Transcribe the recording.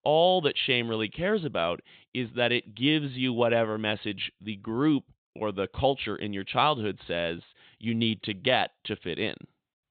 All that shame really cares about is that it gives you whatever message the group or the culture in your childhood says you need to get to fit in.